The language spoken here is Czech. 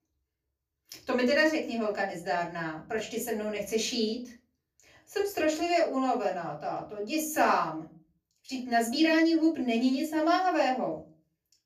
To mi teda řekni, holka nezdárná, proč ty se mnou nechceš šít? Jsem strašlivě unovená, táto, jdi sám. Vždyť na sbírání hub není nic namáhavého.